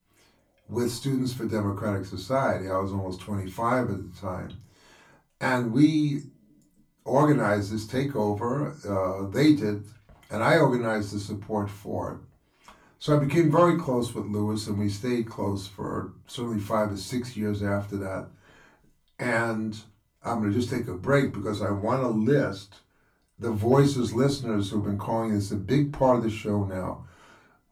with Students for Democratic Society. I was almost 25 at the time. And we organized this takeover. Uh, they did. And I organized the support for it. So I became very close with Lewis, and we stayed close for certainly five or six years after that. And I'm going to just take a break because I want to list the voices listeners who have been calling this a big part of the show now.